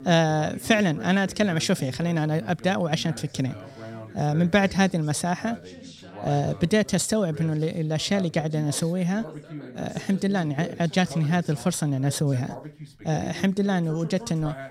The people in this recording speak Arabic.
فعلا أنا أتكلم شوفي خليني أبدأ وعشان تفكرين، آه من بعد هذه المساحة أه بديت استوعب انه الاشياء اللي قاعد انا اسويها أه الحمد لله اني هذه الفرصه اني انا اسويها أه الحمد لله انه وجدت